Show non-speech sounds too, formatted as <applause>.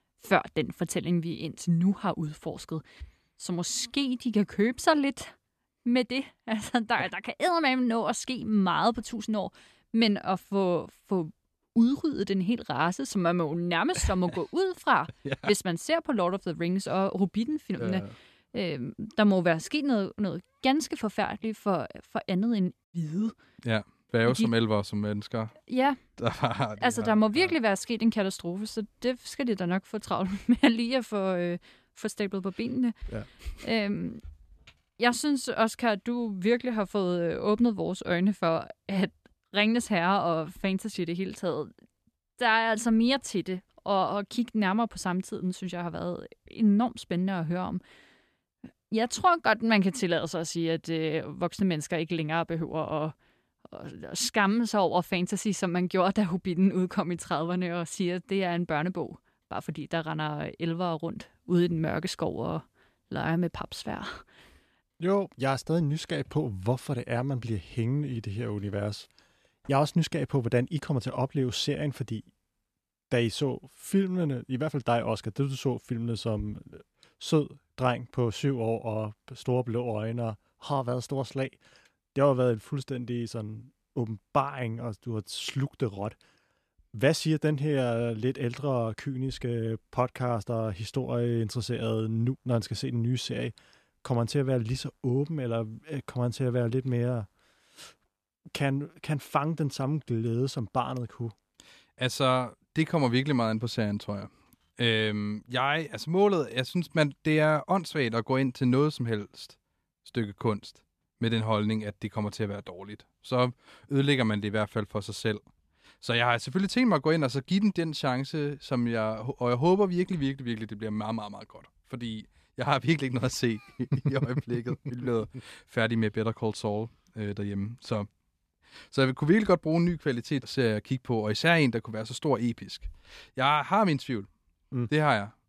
før den fortælling, vi indtil nu har udforsket. Så måske de kan købe sig lidt med det. Altså, der, der kan eddermame nå at ske meget på tusind år, men at få, få udryddet den helt race, som man må nærmest som må gå ud fra, <laughs> ja. hvis man ser på Lord of the Rings og Hobbiten-filmene, ja. øh, der må være sket noget, noget ganske forfærdeligt for, for andet end Vide. Ja, vær jo de... som elver som mennesker. Ja. Der de altså, der her. må virkelig være sket en katastrofe, så det skal de da nok få travlt med lige at få, øh, få stablet på benene. Ja. Øhm, jeg synes også, at du virkelig har fået åbnet vores øjne for, at Ringnes herre og Fantasy i det hele taget, der er altså mere til det. Og at kigge nærmere på samtiden, synes jeg har været enormt spændende at høre om. Jeg tror godt, man kan tillade sig at sige, at voksne mennesker ikke længere behøver at, at skamme sig over fantasy, som man gjorde, da Hobbiten udkom i 30'erne og siger, at det er en børnebog, bare fordi der render elver rundt ude i den mørke skov og leger med papsvær. Jo, jeg er stadig nysgerrig på, hvorfor det er, man bliver hængende i det her univers. Jeg er også nysgerrig på, hvordan I kommer til at opleve serien, fordi da I så filmene, i hvert fald dig, Oscar, det du så filmene som øh, sød, dreng på syv år og store blå øjne og har været et stort slag. Det har jo været en fuldstændig sådan åbenbaring, og du har slugt det råt. Hvad siger den her lidt ældre kyniske podcaster, historie historieinteresseret nu, når han skal se den nye serie? Kommer han til at være lige så åben, eller kommer han til at være lidt mere... Kan, kan fange den samme glæde, som barnet kunne? Altså, det kommer virkelig meget ind på serien, tror jeg. Øhm, jeg, altså målet, jeg synes, man, det er åndssvagt at gå ind til noget som helst stykke kunst med den holdning, at det kommer til at være dårligt. Så ødelægger man det i hvert fald for sig selv. Så jeg har selvfølgelig tænkt mig at gå ind og så give dem den chance, som jeg, og jeg håber virkelig, virkelig, virkelig, det bliver meget, meget, meget godt. Fordi jeg har virkelig ikke noget at se i øjeblikket. Vi er blevet <laughs> færdige med Better Call Saul øh, derhjemme, så, så jeg kunne virkelig godt bruge en ny kvalitet serie at kigge på, og især en, der kunne være så stor episk. Jeg har min tvivl, Mm. Det har jeg.